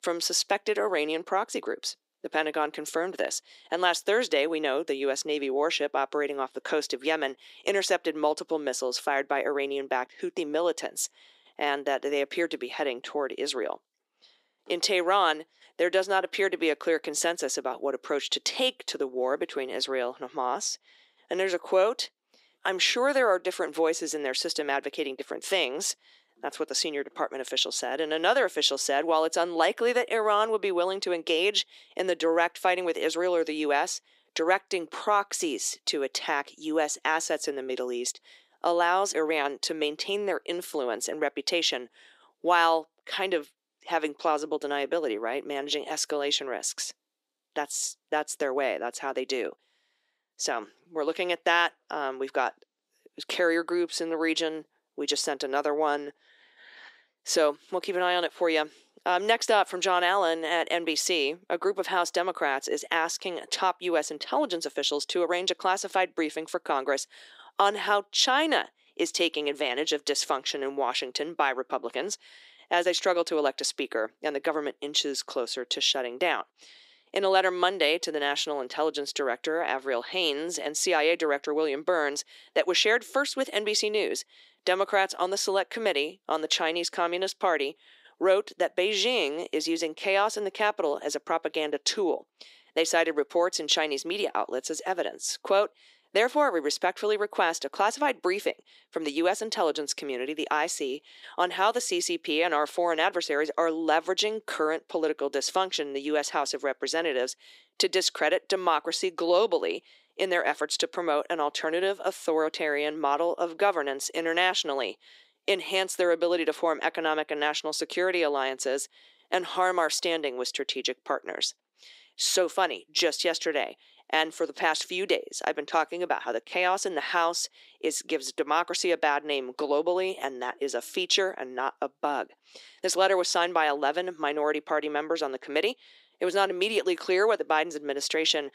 from suspected Iranian proxy groups. The Pentagon confirmed this. And last Thursday, we know the U.S. Navy warship operating off the coast of Yemen intercepted multiple missiles fired by Iranian backed Houthi militants and that they appeared to be heading toward Israel. In Tehran, there does not appear to be a clear consensus about what approach to take to the war between Israel and Hamas. And there's a quote I'm sure there are different voices in their system advocating different things. That's what the senior department official said. And another official said while it's unlikely that Iran would will be willing to engage in the direct fighting with Israel or the U.S., directing proxies to attack U.S. assets in the Middle East allows Iran to maintain their influence and reputation while kind of having plausible deniability, right? Managing escalation risks. That's, that's their way, that's how they do. So we're looking at that. Um, we've got carrier groups in the region. We just sent another one, so we'll keep an eye on it for you. Um, next up from John Allen at NBC, a group of House Democrats is asking top U.S. intelligence officials to arrange a classified briefing for Congress on how China is taking advantage of dysfunction in Washington by Republicans as they struggle to elect a speaker and the government inches closer to shutting down. In a letter Monday to the National Intelligence Director Avril Haines and CIA Director William Burns, that was shared first with NBC News. Democrats on the Select Committee on the Chinese Communist Party wrote that Beijing is using chaos in the capital as a propaganda tool. They cited reports in Chinese media outlets as evidence. Quote Therefore, we respectfully request a classified briefing from the U.S. intelligence community, the IC, on how the CCP and our foreign adversaries are leveraging current political dysfunction in the U.S. House of Representatives to discredit democracy globally in their efforts to promote an alternative authoritarian model of governance internationally enhance their ability to form economic and national security alliances and harm our standing with strategic partners so funny just yesterday and for the past few days i've been talking about how the chaos in the house is gives democracy a bad name globally and that is a feature and not a bug this letter was signed by 11 minority party members on the committee it was not immediately clear what the Biden's administration,